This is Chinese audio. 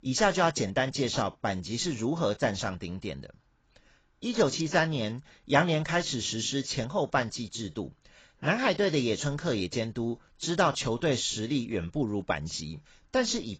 以下就要简单介绍板急是如何站上顶点的。一九七三年，杨连开始实施前后半季制度，南海队的野村克也监督知道球队实力远不如板急，但是以